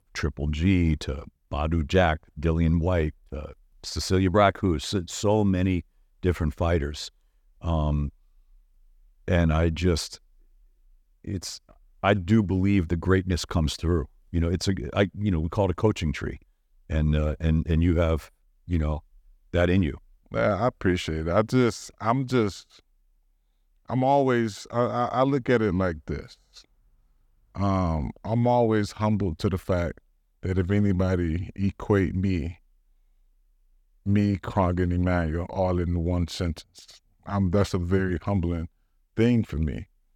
Triple G to Badu Jack, Dillian White, uh, Cecilia Brack, who's so, so many different fighters. Um, And I just, it's, I do believe the greatness comes through. You know, it's a, I, you know, we call it a coaching tree. And, uh, and, and you have, you know, that in you. Well, yeah, I appreciate it. I just, I'm just, I'm always I I look at it like this. Um, I'm always humbled to the fact that if anybody equate me, me, Krogan, Emmanuel, all in one sentence, i that's a very humbling thing for me.